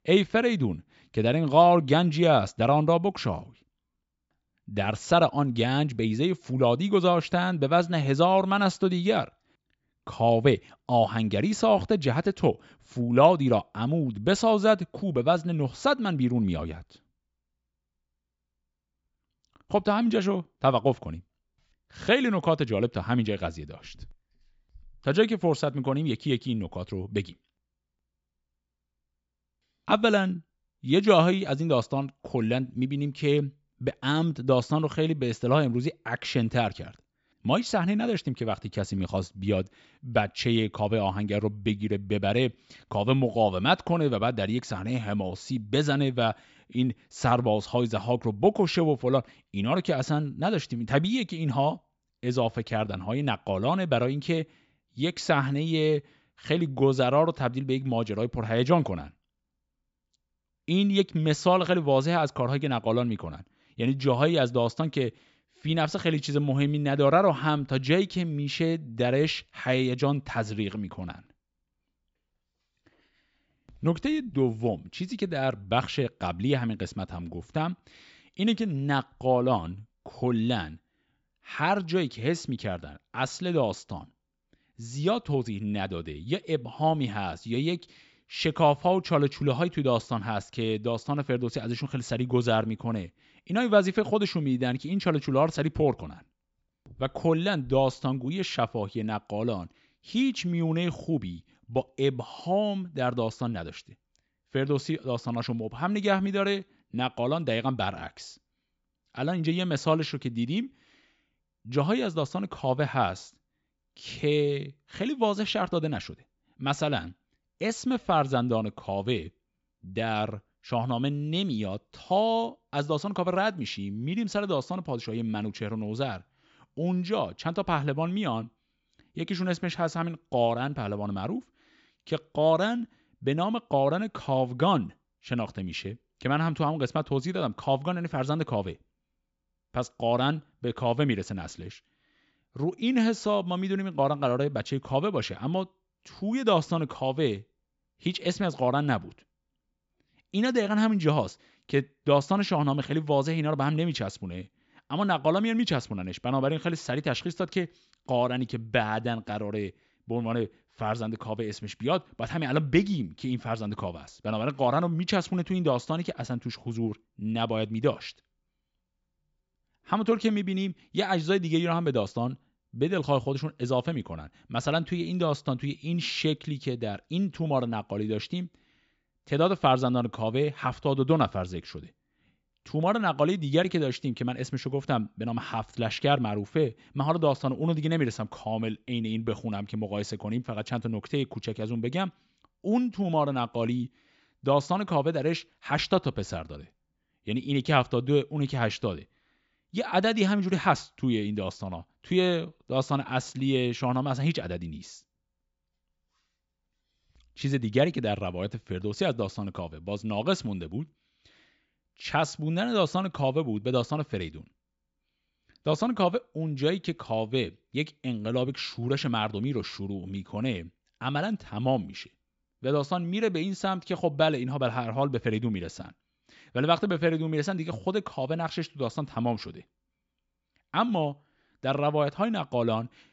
ای فریدون که در این غار گنجی است در آن را بکشای در سر آن گنج بیزه فولادی گذاشتند به وزن هزار من است و دیگر کاوه آهنگری ساخته جهت تو فولادی را عمود بسازد کو به وزن 900 من بیرون می آید خب تا همینجا رو توقف کنیم خیلی نکات جالب تا همینجا قضیه داشت تا جایی که فرصت میکنیم یکی یکی این نکات رو بگیم اولا یه جاهایی از این داستان کلند میبینیم که به عمد داستان رو خیلی به اصطلاح امروزی اکشن تر کرد ما هیچ صحنه نداشتیم که وقتی کسی میخواست بیاد بچه کاوه آهنگر رو بگیره ببره کاوه مقاومت کنه و بعد در یک صحنه حماسی بزنه و این سربازهای زهاک رو بکشه و فلان اینا رو که اصلا نداشتیم طبیعیه که اینها اضافه کردن های نقالانه برای اینکه یک صحنه خیلی گذرا رو تبدیل به یک ماجرای پرهیجان کنن این یک مثال خیلی واضح از کارهایی که نقالان میکنن یعنی جاهایی از داستان که فی نفسه خیلی چیز مهمی نداره رو هم تا جایی که میشه درش حیجان تزریق میکنن نکته دوم چیزی که در بخش قبلی همین قسمت هم گفتم اینه که نقالان کلا هر جایی که حس میکردن اصل داستان زیاد توضیح نداده یا ابهامی هست یا یک شکاف ها و چاله چوله توی داستان هست که داستان فردوسی ازشون خیلی سریع گذر میکنه اینا وظیفه خودشون میدن می که این چاله چوله ها رو سریع پر کنن و کلا داستانگویی شفاهی نقالان هیچ میونه خوبی با ابهام در داستان نداشته فردوسی داستاناشو مبهم نگه میداره نقالان دقیقا برعکس الان اینجا یه مثالش رو که دیدیم جاهایی از داستان کاوه هست که خیلی واضح شرط داده نشده مثلا اسم فرزندان کاوه در شاهنامه نمیاد تا از داستان کاوه رد میشیم میریم سر داستان پادشاهی منوچهر و نوزر اونجا چندتا پهلوان میان یکیشون اسمش هست همین قارن پهلوان معروف که قارن به نام قارن کاوگان شناخته میشه که من هم تو همون قسمت توضیح دادم کاوگان یعنی فرزند کاوه پس قارن به کاوه میرسه نسلش رو این حساب ما میدونیم این قارن قراره بچه کاوه باشه اما توی داستان کاوه هیچ اسم از قارن نبود اینا دقیقا همین جهاز که داستان شاهنامه خیلی واضح اینا رو به هم نمیچسبونه اما نقالا میان میچسبوننش بنابراین خیلی سریع تشخیص داد که قارنی که بعدا قراره به عنوان فرزند کاوه اسمش بیاد باید همین الان بگیم که این فرزند کاوه است بنابراین قارن رو میچسبونه تو این داستانی که اصلا توش حضور نباید میداشت همونطور که میبینیم یه اجزای دیگه رو هم به داستان به دلخواه خودشون اضافه میکنن مثلا توی این داستان توی این شکلی که در این تومار نقالی داشتیم تعداد فرزندان کاوه 72 نفر ذکر شده تومار نقالی دیگری که داشتیم که من اسمشو گفتم به نام هفت لشکر معروفه من حالا داستان اونو دیگه نمیرسم کامل عین این بخونم که مقایسه کنیم فقط چند تا نکته کوچک از اون بگم اون تومار نقالی داستان کاوه درش 80 تا پسر داره یعنی اینی که 72 اونی که 80 یه عددی همینجوری هست توی این داستانا توی داستان اصلی شاهنامه اصلا هیچ عددی نیست چیز دیگری که در روایت فردوسی از داستان کاوه باز ناقص مونده بود چسبوندن داستان کاوه بود به داستان فریدون داستان کاوه اونجایی که کاوه یک انقلاب شورش مردمی رو شروع میکنه عملا تمام میشه و داستان میره به این سمت که خب بله اینها به بل هر حال به فریدون میرسن ولی وقتی به فریدون میرسن دیگه خود کاوه نقشش تو داستان تمام شده اما در روایت های نقالان